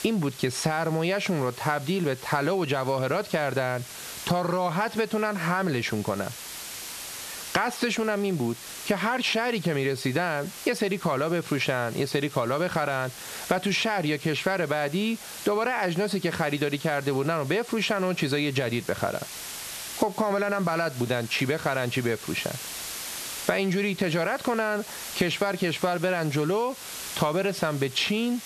این بود که سرمایهشون رو تبدیل به طلا و جواهرات کردن تا راحت بتونن حملشون کنن قصدشون هم این بود که هر شهری که میرسیدن یه سری کالا بفروشن یه سری کالا بخرن و تو شهر یا کشور بعدی دوباره اجناسی که خریداری کرده بودن رو بفروشن و چیزای جدید بخرن خب کاملا هم بلد بودن چی بخرن چی بفروشن و اینجوری تجارت کنن کشور کشور برن جلو تا برسم به چین